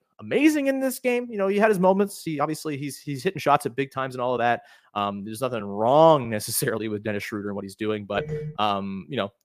amazing in this game. You know, he had his moments. He obviously he's he's hitting shots at big times and all of that. Um, there's nothing wrong necessarily with Dennis Schroeder and what he's doing, but um, you know,